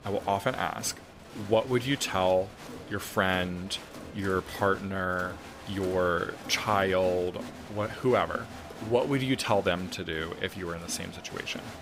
I will often ask, what would you tell your friend, your partner, your child, what, whoever, what would you tell them to do if you were in the same situation?